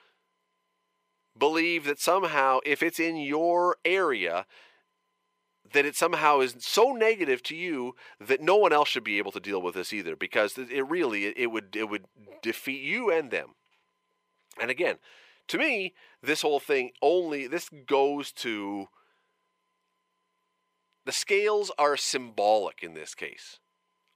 believe that somehow if it's in your area that it somehow is so negative to you that no one else should be able to deal with this either because it really it would it would defeat you and them. And again, to me, this whole thing only this goes to the scales are symbolic in this case